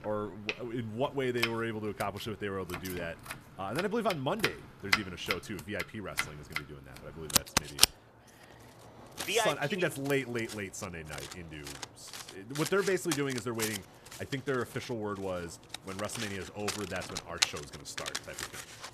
or w- in what way they were able to accomplish it. If they were able to do that, uh, and then I believe on Monday there's even a show too. VIP Wrestling is going to be doing that, but I believe that's maybe. VIP. Sun, I think that's late, late, late Sunday night. Into it, what they're basically doing is they're waiting. I think their official word was when WrestleMania is over, that's when our show is going to start. Type of thing.